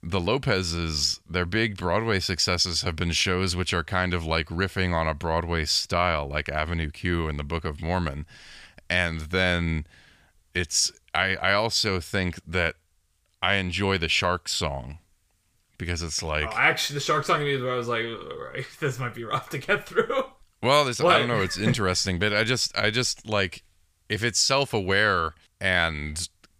the Lopez's their big Broadway successes have been shows which are kind of like riffing on a Broadway style like Avenue Q and the Book of Mormon and then it's I, I also think that I enjoy the shark song because it's like oh, actually the shark song is where I was like, this might be rough to get through. Well, but- I don't know. It's interesting, but I just I just like if it's self-aware and